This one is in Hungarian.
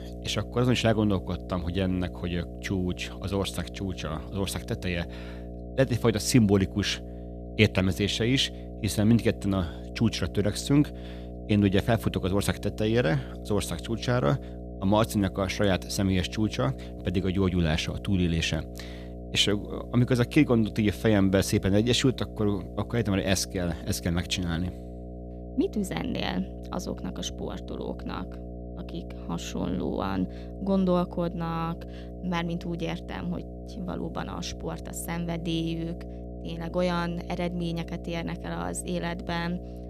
és akkor azon is elgondolkodtam, hogy ennek, hogy a csúcs, az ország csúcsa, az ország teteje lehet egyfajta szimbolikus értelmezése is, hiszen mindketten a csúcsra törekszünk, én ugye felfutok az ország tetejére, az ország csúcsára, a marcinak a saját személyes csúcsa pedig a gyógyulása, a túlélése. És amikor ez a két gondot így a fejemben szépen egyesült, akkor, akkor egyszerűen ezt kell, ezt kell megcsinálni. Mit üzennél azoknak a sportolóknak, akik hasonlóan gondolkodnak, mert mint úgy értem, hogy valóban a sport a szenvedélyük, tényleg olyan eredményeket érnek el az életben,